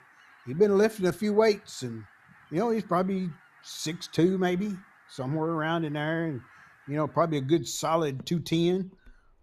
he'd been lifting a few weights and you know he's probably 6'2", maybe somewhere around in there and you know probably a good solid two ten